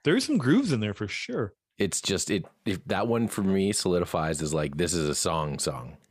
there is some grooves in there for sure. It's just it if that one for me solidifies as like this is a song song,